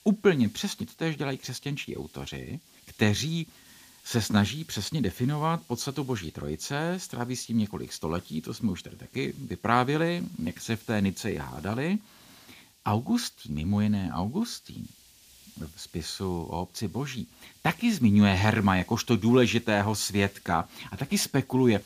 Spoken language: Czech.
Úplně přesně to tež dělají křesťanští autoři, kteří se snaží přesně definovat podstatu Boží trojice stráví s tím několik století, to jsme už tady taky vyprávili, jak se v té nice i hádali. Augustín, mimo jiné, Augustín, v spisu o obci Boží, taky zmiňuje herma jakožto důležitého světka a taky spekuluje,